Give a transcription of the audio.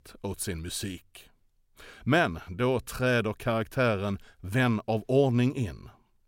åt sin musik. Men då träder karaktären vän av ordning in.